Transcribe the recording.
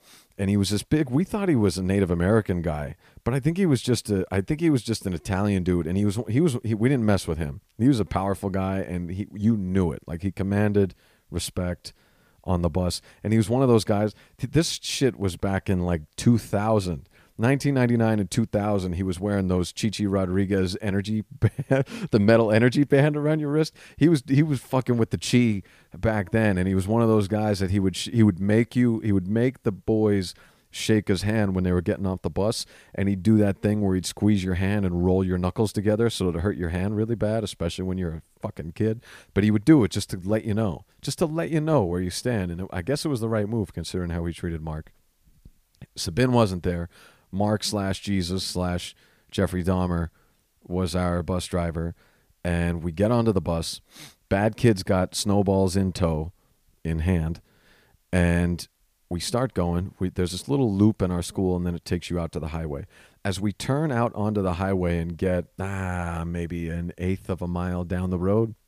and he was this big. We thought he was a Native American guy, but I think he was just a I think he was just an Italian dude. And he was, he was he, We didn't mess with him. He was a powerful guy, and he you knew it. Like he commanded respect on the bus, and he was one of those guys. Th- this shit was back in like two thousand. 1999 and 2000, he was wearing those Chi Chi Rodriguez energy, band, the metal energy band around your wrist. He was, he was fucking with the Chi back then. And he was one of those guys that he would, he would make you, he would make the boys shake his hand when they were getting off the bus. And he'd do that thing where he'd squeeze your hand and roll your knuckles together. So to hurt your hand really bad, especially when you're a fucking kid, but he would do it just to let you know, just to let you know where you stand. And it, I guess it was the right move considering how he treated Mark. Sabin so wasn't there. Mark slash Jesus slash Jeffrey Dahmer was our bus driver. And we get onto the bus. Bad kid's got snowballs in tow, in hand. And we start going. We, there's this little loop in our school, and then it takes you out to the highway. As we turn out onto the highway and get ah maybe an eighth of a mile down the road,